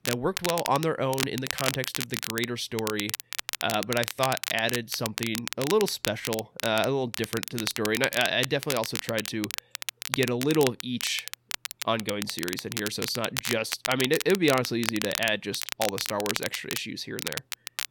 that worked well on their own in the context of the greater story, uh, but I thought added something a little special, uh, a little different to the story. And I, I definitely also tried to get a little of each ongoing series in here, so it's not just. I mean, it would be honestly easy to add just all the Star Wars extra issues here and there